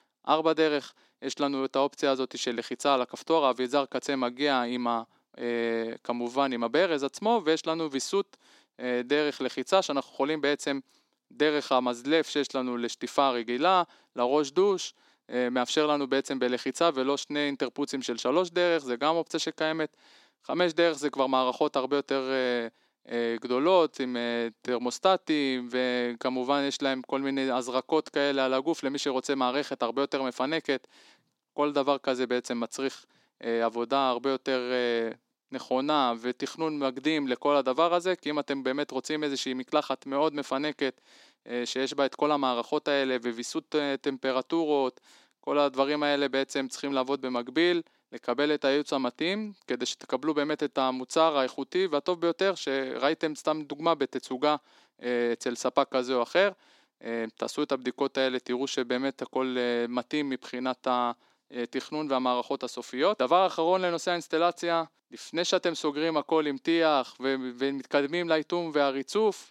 ארבע דרך, יש לנו את האופציה הזאת של לחיצה על הכפתור, האביזר קצה מגיע עם ה... כמובן עם הברז עצמו, ויש לנו ויסות דרך לחיצה, שאנחנו יכולים בעצם דרך המזלף שיש לנו לשטיפה רגילה, לראש דוש, מאפשר לנו בעצם בלחיצה ולא שני אינטרפוצים של שלוש דרך, זה גם אופציה שקיימת. חמש דרך זה כבר מערכות הרבה יותר... גדולות עם טרמוסטטים וכמובן יש להם כל מיני הזרקות כאלה על הגוף למי שרוצה מערכת הרבה יותר מפנקת. כל דבר כזה בעצם מצריך עבודה הרבה יותר נכונה ותכנון מקדים לכל הדבר הזה, כי אם אתם באמת רוצים איזושהי מקלחת מאוד מפנקת שיש בה את כל המערכות האלה וויסות טמפרטורות, כל הדברים האלה בעצם צריכים לעבוד במקביל. לקבל את הייעוץ המתאים, כדי שתקבלו באמת את המוצר האיכותי והטוב ביותר, שראיתם סתם דוגמה בתצוגה אצל ספק כזה או אחר. תעשו את הבדיקות האלה, תראו שבאמת הכל מתאים מבחינת התכנון והמערכות הסופיות. דבר אחרון לנושא האינסטלציה, לפני שאתם סוגרים הכל עם טיח ו- ומתקדמים לאיתום והריצוף,